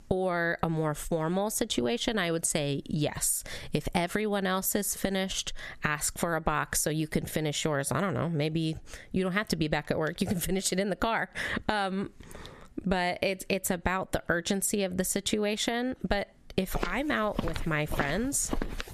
or a more formal situation, I would say yes. If everyone else is finished, ask for a box so you can finish yours. I don't know. Maybe you don't have to be back at work. You can finish it in the car. Um, but it, it's about the urgency of the situation. But if I'm out with my friends